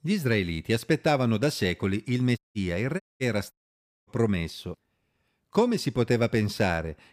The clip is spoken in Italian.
Gli Israeliti aspettavano da secoli il Messia, il Re che era stato promesso. Come si poteva pensare